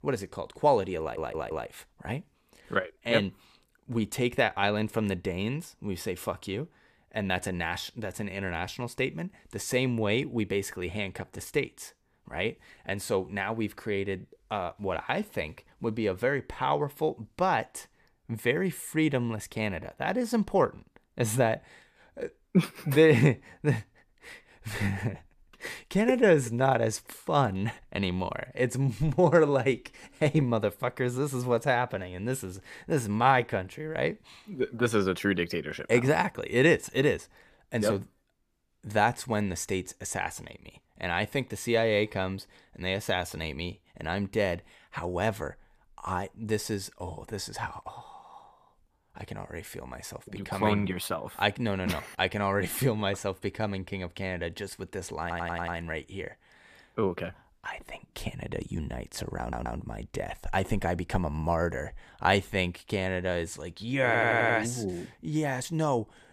what is it called, quality of life, right? Right. And yep. we take that island from the Danes. We say fuck you, and that's a nas- that's an international statement. The same way we basically handcuff the states, right? And so now we've created uh, what I think would be a very powerful, but very freedomless Canada. That is important. Is that the, the, the Canada is not as fun anymore. It's more like, hey motherfuckers, this is what's happening, and this is this is my country, right? This is a true dictatorship. Man. Exactly, it is. It is. And yep. so that's when the states assassinate me, and I think the CIA comes and they assassinate me, and I'm dead. However, I this is oh, this is how. Oh. I can already feel myself becoming. You yourself. I No, no, no. I can already feel myself becoming king of Canada just with this line right here. Oh, okay. I think Canada unites around my death. I think I become a martyr. I think Canada is like yes, Ooh. yes. No,